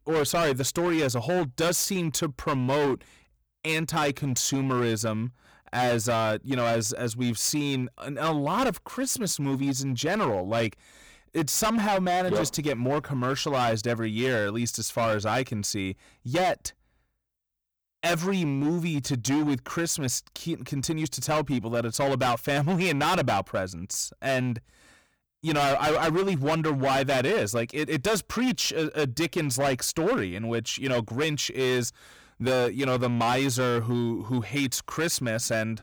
or sorry, the story as a whole, does seem to promote anti-consumerism, as uh, you know, as as we've seen in a lot of Christmas movies in general. Like it somehow manages yep. to get more commercialized every year, at least as far as I can see. Yet every movie to do with Christmas continues to tell people that it's all about family and not about presents and you know I, I really wonder why that is like it, it does preach a, a dickens-like story in which you know grinch is the you know the miser who, who hates christmas and